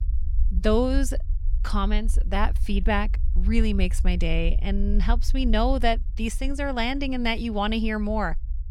Those comments, that feedback really makes my day and helps me know that these things are landing and that you want to hear more.